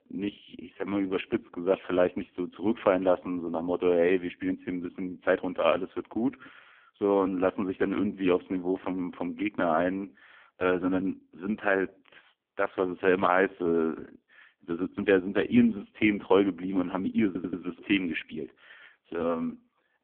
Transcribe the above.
nicht, ich sag mal überspitzt gesagt, vielleicht nicht so zurückfallen lassen so nach Motto hey, wir spielen jetzt hier ein bisschen die Zeit runter, alles wird gut. So und lassen sich dann irgendwie aufs Niveau vom, vom Gegner ein, äh, sondern sind halt das was es ja immer heißt, äh, sind ja sind ja ihrem System treu geblieben und haben ihr System gespielt. So ähm,